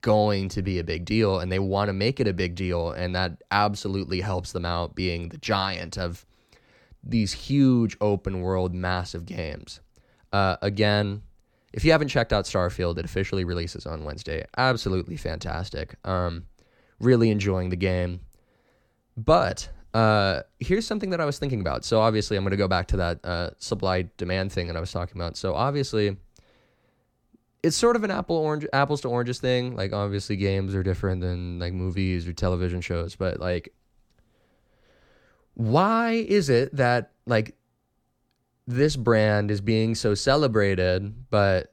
going to be a big deal, and they want to make it a big deal. And that absolutely helps them out being the giant of these huge open world, massive games. Uh, again, if you haven't checked out Starfield, it officially releases on Wednesday. Absolutely fantastic. Um, really enjoying the game. But uh, here's something that I was thinking about. So obviously, I'm going to go back to that uh, supply demand thing that I was talking about. So obviously, it's sort of an apple orange apples to oranges thing. Like obviously, games are different than like movies or television shows. But like, why is it that like? This brand is being so celebrated, but